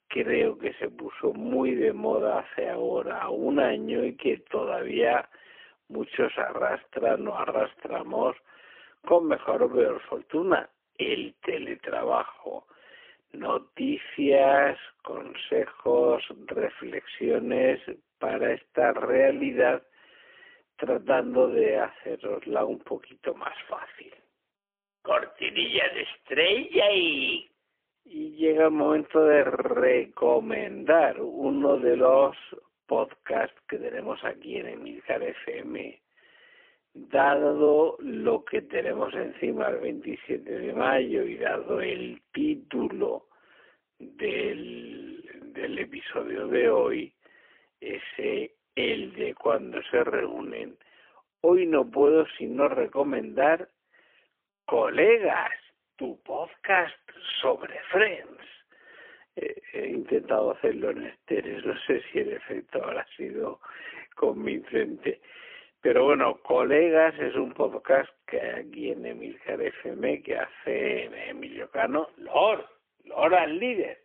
creo que se puso muy de moda hace ahora un año y que todavía muchos arrastran o arrastramos con mejor o peor fortuna, el teletrabajo. Noticias, consejos, reflexiones para esta realidad. Tratando de hacerosla un poquito más fácil. Cortinilla de estrella y. Y llega el momento de recomendar uno de los podcasts que tenemos aquí en Emilcar FM. Dado lo que tenemos encima el 27 de mayo y dado el título del, del episodio de hoy, ese El de Cuando se reúnen. Hoy no puedo sino recomendar. Colegas, tu podcast sobre Friends he, he intentado hacerlo en estéreo, no sé si el efecto habrá sido convincente, pero bueno, colegas, es un podcast que hay aquí en Emilcar FM que hace en Emilio Cano. ¡LOR! Lord al líder!